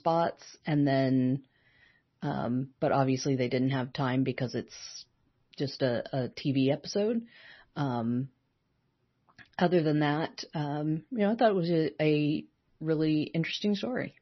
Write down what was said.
and then, um, but obviously, they didn't have time because it's just a, a TV episode um other than that um you know I thought it was a, a really interesting story.